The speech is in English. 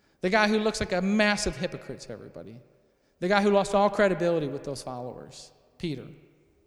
The guy who looks like a massive hypocrite to everybody. The guy who lost all credibility with those followers. Peter.